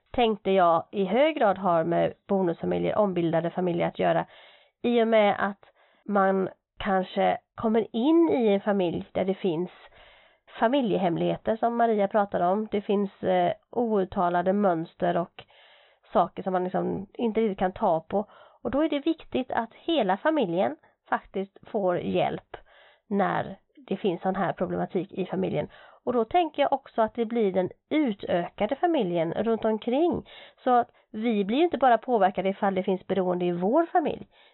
tänkte jag i hög grad har med bonusfamiljer, ombildade familjer att göra. I och med att man kanske kommer in i en familj där det finns familjehemligheter som Maria pratade om, det finns outtalade mönster och Saker som man liksom inte riktigt kan ta på. Och då är det viktigt att hela familjen faktiskt får hjälp. När det finns sån här problematik i familjen. Och då tänker jag också att det blir den utökade familjen runt omkring Så att vi blir inte bara påverkade ifall det finns beroende i vår familj.